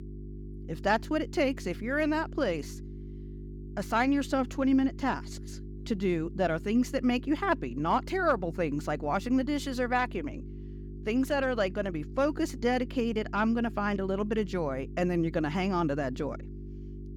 if that's what it takes if you're in that place assign yourself 20 minute tasks to do that are things that make you happy not terrible things like washing the dishes or vacuuming things that are like going to be focused dedicated i'm going to find a little bit of joy and then you're going to hang on to that joy.